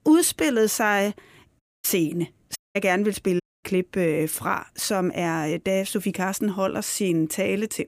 udspillede sig... scene, som jeg gerne vil spille klip fra, som er, da Sofie Carsten holder sin tale til